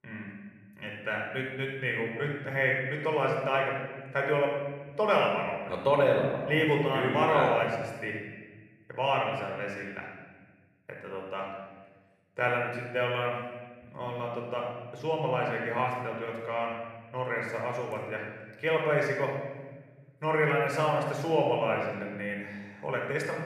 Mm. Että nyt, nyt, niin kuin, nyt, hei, nyt ollaan sitten aika, täytyy olla todella varovainen. No todella varovainen. Liikutaan kyllä. varovaisesti ja vaarallisella vesillä. Että tota, täällä nyt sitten ollaan, ollaan tota, suomalaisiakin haastateltu, jotka on Norjassa asuvat ja kelpaisiko Norjalainen saunasta suomalaisille, niin olen testannut